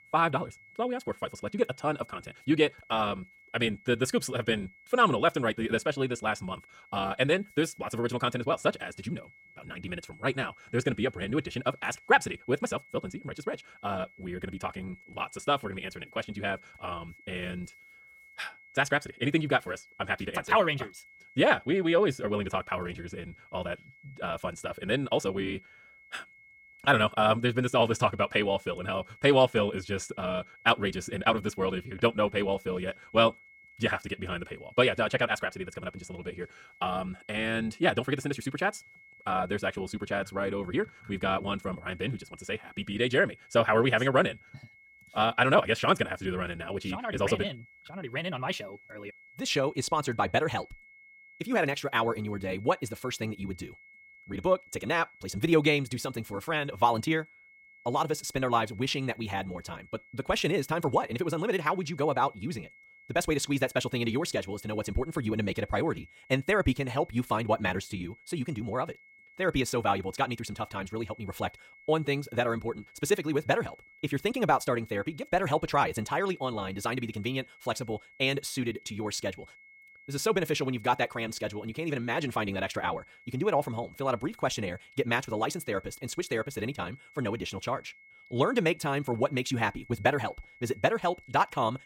Five dollars That's all we ask for for Fightful Select. You get a ton of content. You get, um, I mean, the the scoops have been phenomenal left and right the, the, especially this last month uh and then there's lots of original content as well such as did you know about 90 minutes from right now there's going to be a brand new edition of ask grapsody with myself phil Lindsay, and righteous Reg. uh we're going to be talking lots of stuff we're going to be answering any questions you have um and it's ask grapsody anything you've got for us i'm happy to it's answer like power rangers uh, yeah, we we always are willing to talk Power Rangers and all that uh fun stuff. And then also we I don't know. Um there's been this all this talk about paywall fill and how paywall fill is just uh outrageous and out of this world if you don't know paywall fill yet. Well, you have to get behind the paywall. But yeah, uh, check out ask rhapsody that's coming up in just a little bit here. Um, and yeah, don't forget to send us your super chats. Uh, there's actual super chats right over here. We've got one from Ryan Ben, who just wants to say happy B day, Jeremy. So how are we having a run in? Uh, I don't know. I guess Sean's going to have to do the run in now, which he Sean already has also ran been. In. Sean already ran in on my show earlier. This show is sponsored by BetterHelp. If you had an extra hour in your day, what is the first thing that you would do? Read a book, take a nap, play some video games, do something for a friend, volunteer. A lot of us spend our lives wishing that we had more time. But the question is time for what? And if it was unlimited, how would you go about using it? The best way to squeeze that special thing into your schedule is to know what's important for you and to make it a priority. And therapy can help you find what matters to you so you can do more of it. Therapy is so valuable. It's gotten me through some tough times, really helped me reflect on things that are important, specifically with BetterHelp. If you're thinking about starting therapy, give BetterHelp a try. It's entirely online, designed to be the convenient, flexible, and suited to your schedule. This is so beneficial when you've got that crammed schedule and you can't even imagine finding that extra hour. You can do it all from home. Fill out a brief questionnaire, get matched with a licensed therapist, and switch therapists at any time for no additional charge. Learn to make time for what makes you happy with BetterHelp. Visit